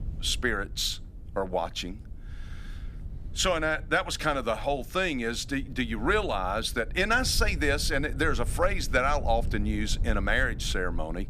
spirits, are watching so and I, that was kind of the whole thing is do, do you realize that and i say this and there's a phrase that i'll often use in a marriage ceremony